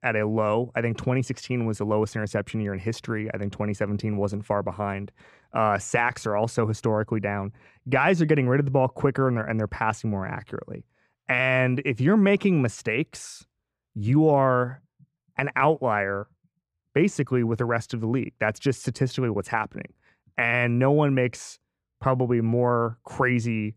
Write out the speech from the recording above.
at a low. I think 2016 was the lowest interception year in history. I think 2017 wasn't far behind. Uh, sacks are also historically down. Guys are getting rid of the ball quicker and they're, and they're passing more accurately. And if you're making mistakes, you are an outlier, basically, with the rest of the league. That's just statistically what's happening. And no one makes probably more crazy